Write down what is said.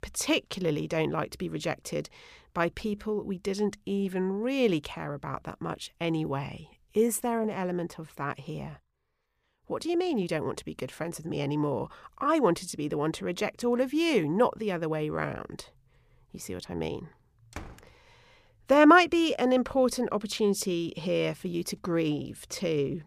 particularly don't like to be rejected by people we didn't even really care about that much anyway. Is there an element of that here? What do you mean you don't want to be good friends with me anymore? I wanted to be the one to reject all of you, not the other way around. You see what I mean? There might be an important opportunity here for you to grieve too.